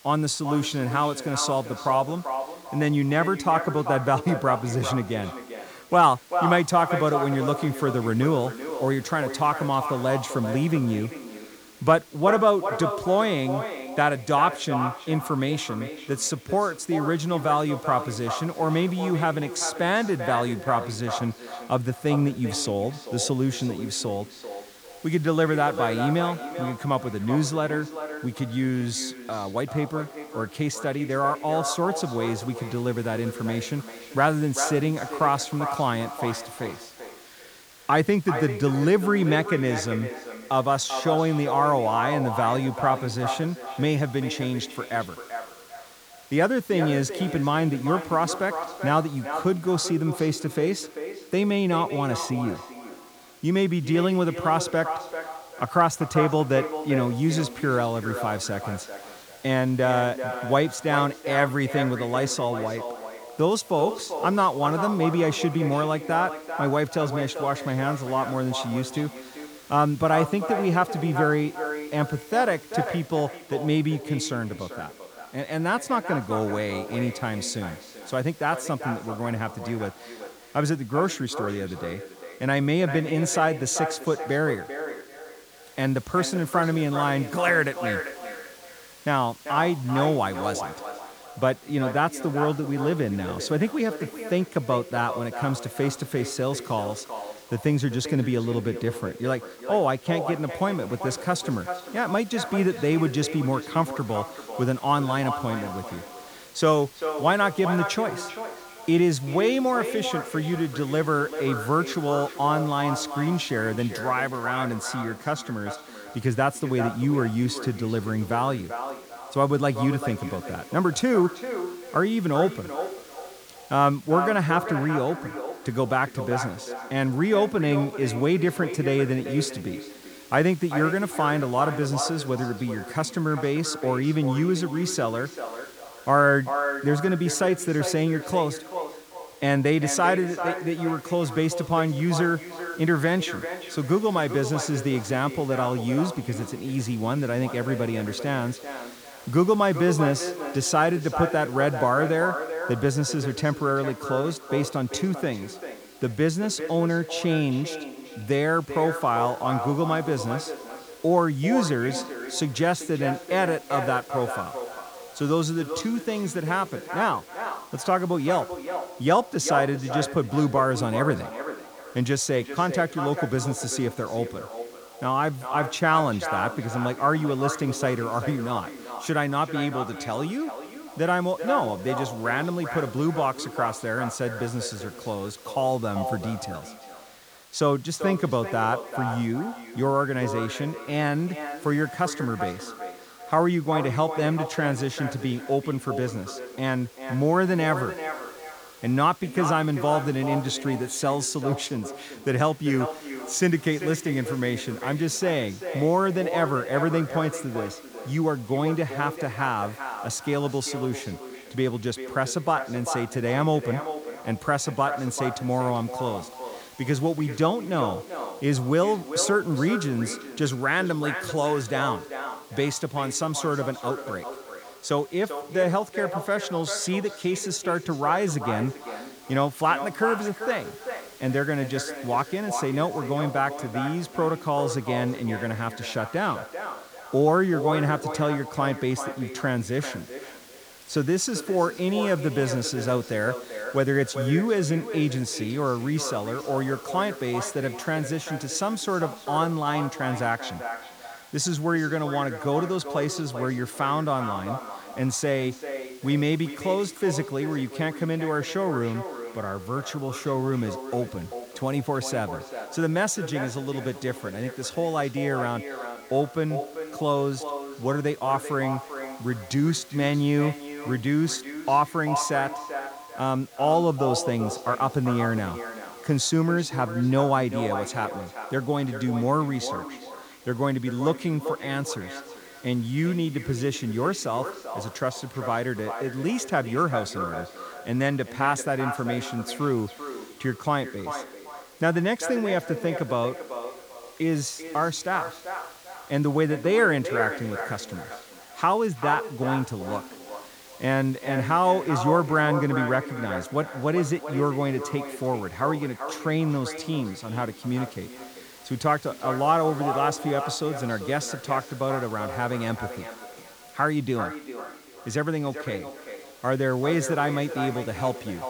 on the solution and how it's going to solve the problem, and then you never talk about that value proposition again. Well, you might talk about it when you're looking for the renewal or you're trying to talk them off the ledge from leaving you, but what about deploying? that adoption information that supports the original value proposition or maybe you have an expanded value proposition of the thing that you've sold the solution that you've sold we could deliver that by email we could come up with a newsletter we could use a white paper or a case study there are all sorts of ways we could deliver that information rather than sitting across from the client face to face i think that the delivery mechanism of us showing the ROI and the value proposition may have been changed forever. The other thing is keep in mind that your prospect now that you could go see them face to face, they may not want to see you. You may be dealing with a prospect across the table that you know uses Purell every five seconds and uh, wipes down everything with a Lysol wipe. Those folks, I'm not one of them. Maybe I should be more like that. My wife tells me I should wash my hands a lot more than she used to. Um, but I think that we have to be very empathetic to people that may be concerned about that. And, and that's not going to go away anytime soon. So I think that's something that we're going to have to deal with. I was at the grocery store the other day, and I may have been inside the six foot barrier, and the person in front of me in line glared at me. Now, I know I wasn't. But you know, that's the world that we live in now. So I think we have to think about that when it comes to face-to-face sales calls, that things are just going to be a little bit different. You're like, oh, I can't get an appointment with this customer. Yeah, it might just be that they would just be more comfortable with an online appointment with you. So why not give them the choice? It is way more efficient for you to deliver a virtual online screen share than drive around and see your customers because that's the way that you are used to delivering value. So I would like you to think about that. Number two, are you even open? Um, we're going to have to reopen to go back to business, and reopening is way different today than it used to be. I think that you're going to find a lot of businesses, whether it be your customer base or even you as a reseller, are there's going to be sites that are saying you're closed, and they decided that, they, that you were closed based upon user intervention. So Google My Business is the example that I'll use because it's an easy one that I think everybody understands. Google My Business decided to put that red bar there that businesses are temporarily closed based on two things. The business owner changed their profile on Google My Business, or users suggested an edit of that profile. So, those are the two things that happened. Now, let's talk about Yelp. Yelp decided to just put blue bars on everything and just say, contact your local business to see if they're open. Now I've I've challenged that because I'm like are you a listing site or are you not? Should I not be able to tell you that I'm No, they just randomly put a blue box across there and said businesses are closed, call them for details. So just think about that for you, your organization and for your customer base. How are you going to help them to transition to being open for business? And more than ever, and not because I'm involved in an industry that sells solutions that help you syndicate listing information. I'm just saying, more than ever, everything points to this. You are going to have to have a scalable solution to be able to just press a button and say, Today I'm open, and press a button and say, Tomorrow I'm closed. Because what we don't know is will certain regions just randomly close down based upon some sort of an outbreak? So, if the healthcare professionals see that cases start to rise again, you know, flatten the curve is a thing. And they're going to just walk in and say, no, we're going back to these protocols again, and you're going to have to shut down. Or you're going to have to tell your client base that you've transitioned. So, this is for any of the businesses out there, whether it's you as an agency or a reseller or your client base that have transitioned to some sort of online transaction. This is where you're going to want to go to those places where you're found online and say, We may be closed physically where you can't come into our showroom, but our virtual showroom is open 24 7. So the messaging is a little bit different. I think this whole idea around open, closed, what are they offering, reduced menu, reduced offering set, um, all of those things are up in the air now. Consumers have no idea what's happening. They're going to do more research. They're going to be looking for answers, and you need to position yourself as a trusted provider to at least have your house in order and then to pass that information through to your client base. Now, the next thing we have to think about is our staff and the way that they are interacting with customers. How is that going to look? And, and how is your brand going to be recognized? What, what is it you're going to take forward? How are you going to train those teams on how to communicate? So, we talked a lot over the last few episodes, and our guests have talked about it around having empathy. How are you doing? Is everything okay? Are there ways that I might be able to help you?